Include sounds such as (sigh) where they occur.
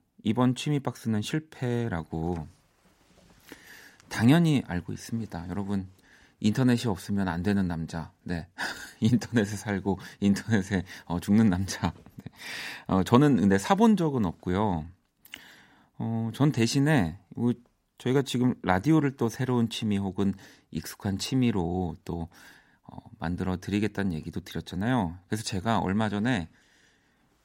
이번 취미박스는 실패라고... 당연히 알고 있습니다. 여러분, 인터넷이 없으면 안 되는 남자. 네. (laughs) 인터넷에 살고, 인터넷에 어, 죽는 남자. 네. 어, 저는 근데 사본 적은 없고요. 어, 전 대신에 저희가 지금 라디오를 또 새로운 취미 혹은 익숙한 취미로 또 어, 만들어 드리겠다는 얘기도 드렸잖아요. 그래서 제가 얼마 전에